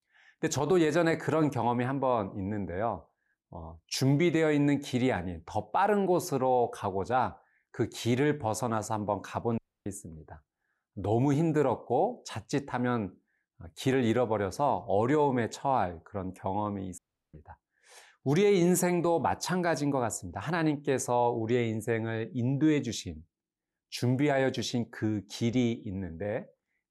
근데 저도 예전에 그런 경험이 한번 있는데요. 준비되어 있는 길이 아닌 더 빠른 곳으로 가고자 그 길을 벗어나서 한번 가본 적이 있습니다. 너무 힘들었고, 잣짓하면 길을 잃어버려서 어려움에 처할 그런 경험이 있었습니다. 우리의 인생도 마찬가지인 것 같습니다. 하나님께서 우리의 인생을 인도해 주신, 준비하여 주신 그 길이 있는데,